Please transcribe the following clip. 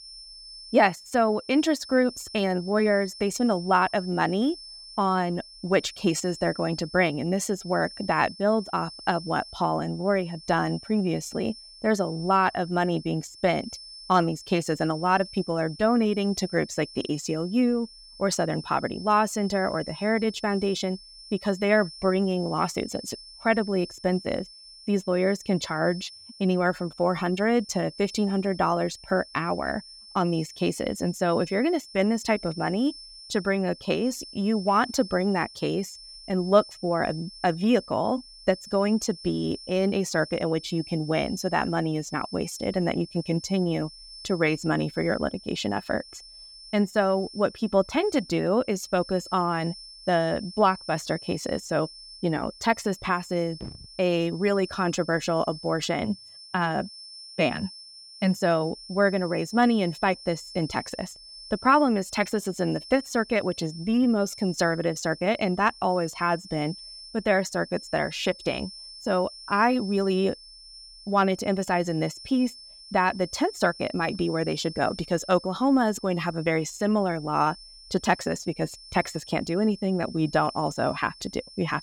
Yes. So interest groups and lawyers they spend a lot of money on which cases they're going to bring and this is work that builds off of what paul and lori have done previously there's a lot of money being spent on these cases and a lot of people are donating to groups like the aclu or southern poverty law center or the heritage foundation because they are bringing lawsuits it's incredibly expensive these lawyers can charge anywhere from 400 to 1500 dollars per hour on these cases and so if you're going to spend this type of money to bring a case, you want to bring that case and look for a, a vehicle that's going to be in a circuit in which you can win so that money is not wasted and that you can continue to raise money for your litigation efforts. And so, what people tend to do is focus on the blockbuster cases. So, you know, Texas passes a really controversial abortion uh, ban. And so, we're going to raise money and fight this in Texas. The problem is, Texas is in the Fifth Circuit, which is the most conservative circuit, and that always has been, but there are circuits that are shifting. So I really wanted to emphasize in this piece that the Tenth Circuit might be where they should go because Oklahoma is going to have a very similar law to Texas because Texas can't do anything that we don't also have to do. We